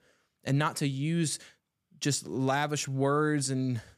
and not to use just lavish words and